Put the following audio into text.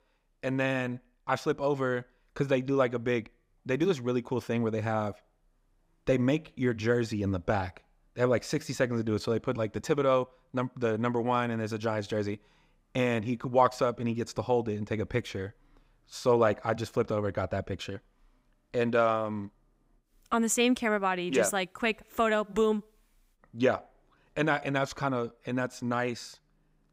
And then I flip over cuz they do like a big they do this really cool thing where they have they make your jersey in the back. They have like 60 seconds to do it, so they put like the Thibodeau, number the number 1 and there's a Giants jersey and he walks up and he gets to hold it and take a picture. So like I just flipped over and got that picture. And um on the same camera body just yeah. like quick photo, boom. Yeah. And that and that's kind of and that's nice,